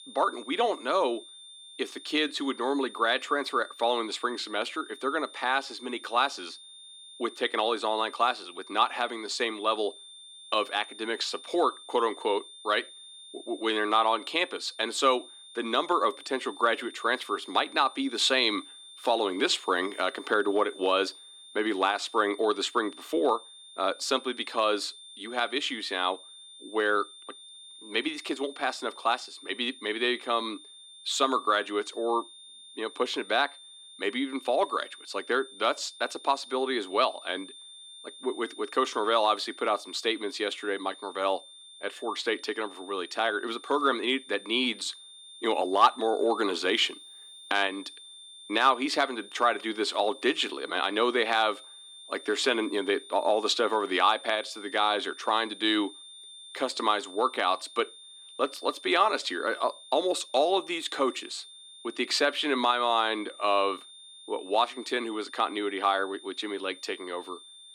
Barton, we don't know if the kids who would normally grad transfer following the spring semester, if they're going to pass as many classes with taking all these online classes, with not having the same level of academic support, quote unquote, right, when they're not on campus. And so the number of potential graduate transfers might not be the same following this spring uh, compared to what it was maybe last spring or the spring before, uh, simply because you have issues now where. Maybe these kids won't pass enough classes. Maybe, maybe they become summer graduates or, you know, pushing it back, maybe even fall graduates. Like, they're, that's, that's a possibility as well. And, like, with, with Coach Morvell, obviously put out some statements yesterday, Mike Morvell, at Ford State taking over for Willie Taggart. It was a program that, need, that needs, you know, a lot more organization. And now he's having to try to do this all digitally. I mean, I know they have, like, they're sending, you know, they, all the stuff over the iPads to the guys they're trying to do customized workouts but let's let's be honest here I, I, almost all of these coaches with the exception in my mind of what washington who was a continuity hire with, with jimmy lake taking over